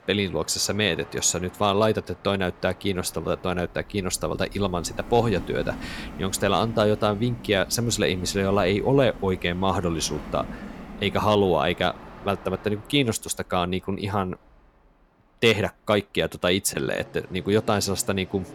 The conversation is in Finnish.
pelin luoksessa meet, jos sä nyt vaan laitat, että toi näyttää kiinnostavalta, toi näyttää kiinnostavalta ilman sitä pohjatyötä, niin onko teillä antaa jotain vinkkiä semmoiselle ihmisille, joilla ei ole oikein mahdollisuutta eikä halua, eikä välttämättä niin kiinnostustakaan niin ihan, ehdä kaikkia tota itselle, että niinku jotain sellaista niinku